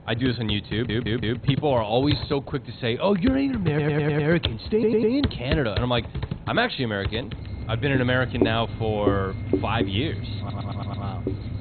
I do this on YouTube, people are always so quick to say, "Oh, you're not even American. Stay in Canada." And I'm like I'm actually American. I've been an American now for five years. Wow,